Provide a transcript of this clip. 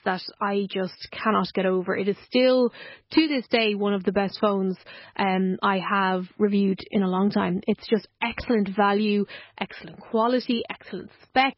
that I just cannot get over. It is still, to this day, one of the best phones um, I have reviewed in a long time. It's just excellent value, excellent quality, excellent spec.